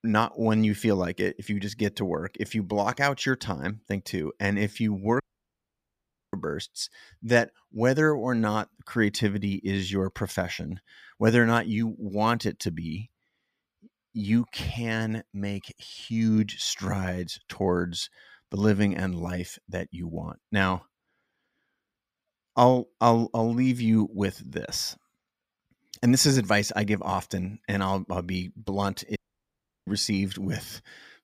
not when you feel like it, if you just get to work, if you block out your time, think too, and if you work microbursts, that whether or not creativity is your profession, whether or not you want it to be, you can make huge strides towards the living and life that you want. Now i will I'll, I'll leave you with this. And this is advice I give often, and I'll, I'll be blunt. It's received with,